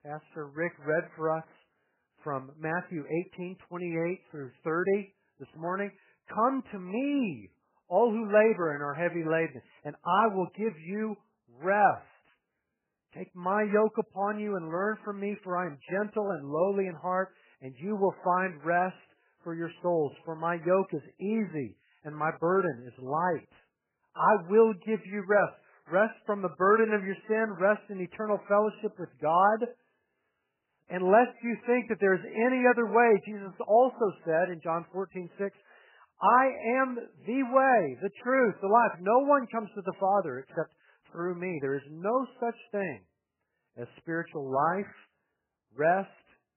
rick read for us from matthew 18 28 through 30 this morning come to me all who labor and are heavy laden and i will give you rest take my yoke upon you and learn from me for i am gentle and lowly in heart and you will find rest for your souls for my yoke is easy and my burden is light I will give you rest. Rest from the burden of your sin. Rest in eternal fellowship with God. And lest you think that there is any other way, Jesus also said in John 14, 6, I am the way, the truth, the life. No one comes to the Father except through me. There is no such thing as spiritual life, rest,